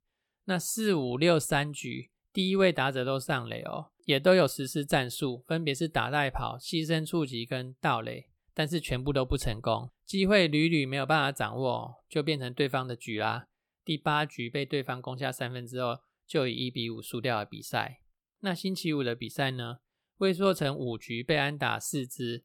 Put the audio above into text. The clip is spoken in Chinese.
。那四五六三局，第一位打者都上雷哦，也都有实施战术，分别是打带跑、牺牲触及跟倒雷，但是全部都不成功，机会屡屡没有办法掌握、哦，就变成对方的局啦。第八局被对方攻下三分之后，就以一比五输掉了比赛。那星期五的比赛呢？魏缩成五局被安打四支